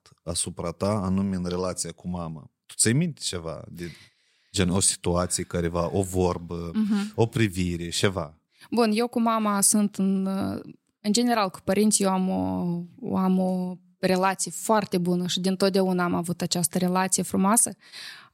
asupra ta, anume în relația cu mama. Tu ți-ai minte ceva? De... Din în o situație va o vorbă uh-huh. o privire, ceva Bun, eu cu mama sunt în, în general cu părinții eu am o, am o relație foarte bună și dintotdeauna am avut această relație frumoasă